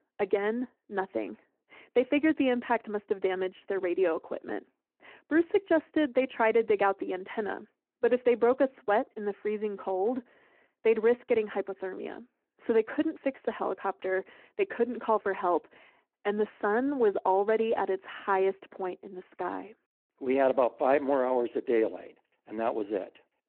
Again, nothing. They figured the impact must have damaged their radio equipment. Bruce suggested they try to dig out the antenna, but if they broke a sweat in the freezing cold, they'd risk getting hypothermia. So they couldn't fix the helicopter, they couldn't call for help, and the sun was already at its highest point in the sky. We had about five more hours of daylight, and that was it.